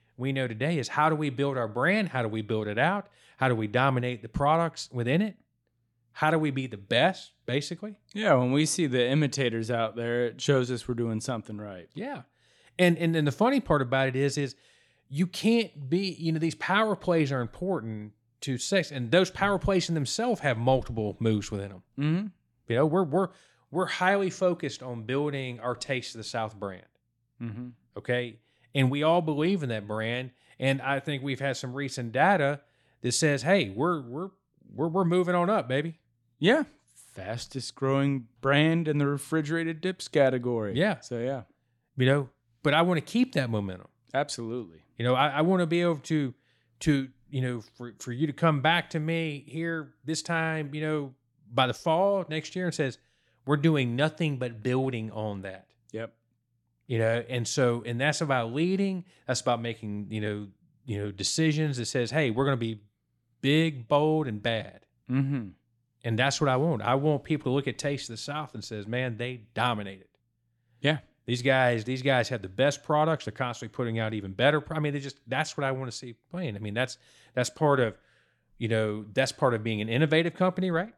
we know today is how do we build our brand how do we build it out how do we dominate the products within it how do we be the best basically yeah when we see the imitators out there it shows us we're doing something right yeah and and, and the funny part about it is is you can't be you know these power plays are important to six and those power places themselves have multiple moves within them. Mm-hmm. You know, we're, we're, we're highly focused on building our taste of the South brand. Mm-hmm. Okay. And we all believe in that brand. And I think we've had some recent data that says, Hey, we're, we're, we're, we're moving on up, baby. Yeah. Fastest growing brand in the refrigerated dips category. Yeah. So, yeah. You know, but I want to keep that momentum. Absolutely. You know, I, I want to be able to, to, you know for for you to come back to me here this time you know by the fall next year and says we're doing nothing but building on that yep you know and so and that's about leading that's about making you know you know decisions that says hey we're going to be big bold and bad mm-hmm. and that's what i want i want people to look at taste of the south and says man they dominated yeah these guys, these guys have the best products. They're constantly putting out even better. I mean, they just—that's what I want to see playing. I mean, that's that's part of, you know, that's part of being an innovative company, right?